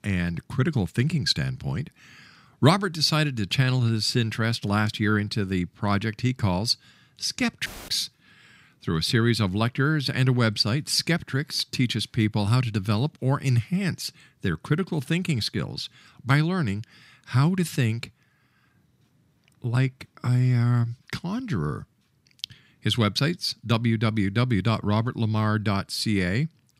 and critical thinking standpoint. Robert decided to channel his interest last year into the project he calls Skeptrix. Through a series of lectures and a website, Skeptrix teaches people how to develop or enhance their critical thinking skills by learning how to think like a uh, conjurer. His website's www.robertlamar.ca.